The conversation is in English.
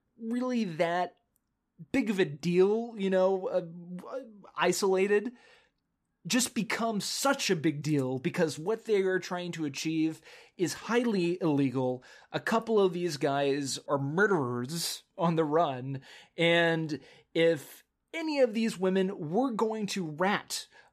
really that big of a deal, you know, uh, uh, isolated. Just become such a big deal because what they are trying to achieve is highly illegal. A couple of these guys are murderers on the run, and if any of these women were going to rat